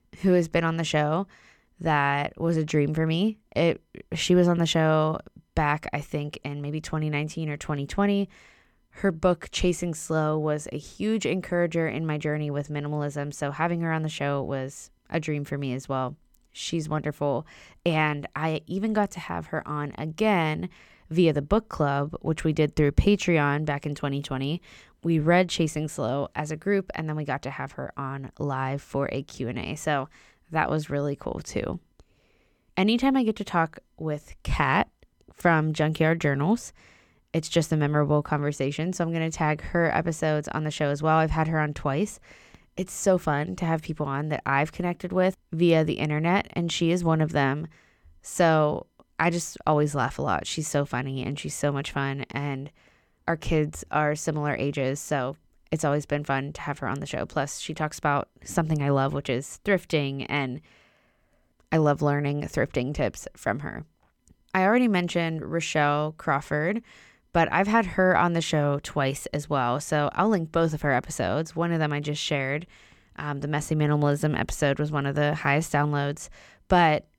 who has been on the show that was a dream for me. It she was on the show back I think in maybe 2019 or 2020 her book chasing slow was a huge encourager in my journey with minimalism so having her on the show was a dream for me as well she's wonderful and i even got to have her on again via the book club which we did through patreon back in 2020 we read chasing slow as a group and then we got to have her on live for a q&a so that was really cool too anytime i get to talk with kat from junkyard journals it's just a memorable conversation. So, I'm going to tag her episodes on the show as well. I've had her on twice. It's so fun to have people on that I've connected with via the internet, and she is one of them. So, I just always laugh a lot. She's so funny and she's so much fun. And our kids are similar ages. So, it's always been fun to have her on the show. Plus, she talks about something I love, which is thrifting. And I love learning thrifting tips from her. I already mentioned Rochelle Crawford. But I've had her on the show twice as well. So I'll link both of her episodes. One of them I just shared, um, the Messy Minimalism episode, was one of the highest downloads. But